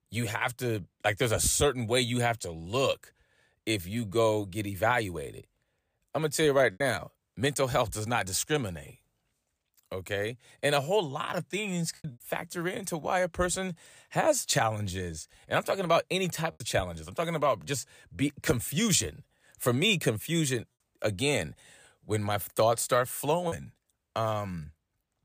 you have to like there's a certain way you have to look if you go get evaluated. I'm gonna tell you right now, mental health does not discriminate, okay, and a whole lot of things could factor into why a person has challenges and I'm talking about any types of challenges I'm talking about just be- confusion for me confusion again when my thoughts start flowing um